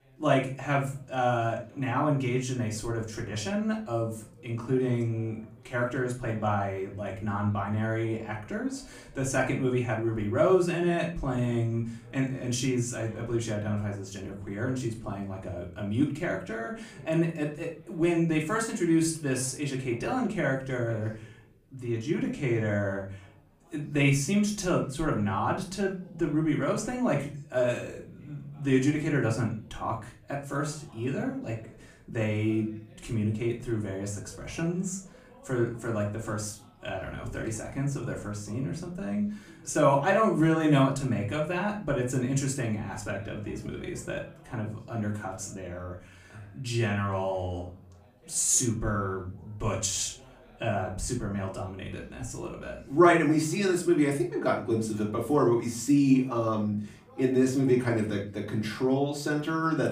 like have uh, now engaged in a sort of tradition of including characters played by like non-binary actors. The second movie had Ruby Rose in it playing and, and she's, I, I believe she identifies as genderqueer and she's playing like a, a mute character. And it, it, when they first introduced this Asia Kate Dillon character, the adjudicator, they seemed to sort of nod to the Ruby Rose thing. Like uh, the adjudicator doesn't talk at first either. Like they communicate through various expressions for, for like the first I don't know thirty seconds of their first scene or something, so I don't really know what to make of that. But it's an interesting aspect of these movies that kind of undercuts their general super butch uh, super male dominatedness a little bit. Right, and we see in this movie. I think we've gotten glimpses of it before, but we see um, in this movie kind of the the control center that